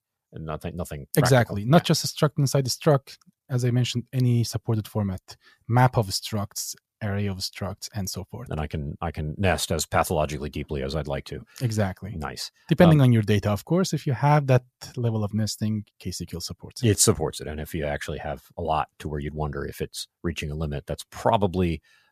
and nothing, nothing exactly not yeah. just a struct inside the struct as i mentioned any supported format map of structs Area of structs and so forth, and I can I can nest as pathologically deeply as I'd like to. Exactly. Nice. Depending um, on your data, of course, if you have that level of nesting, KSQL supports it. It supports it, and if you actually have a lot to where you'd wonder if it's reaching a limit, that's probably